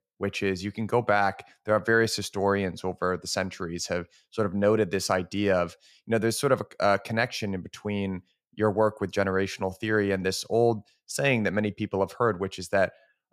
which is you can go back there are various historians over the centuries have sort of noted this idea of you know there's sort of a, a connection in between your work with generational theory and this old saying that many people have heard which is that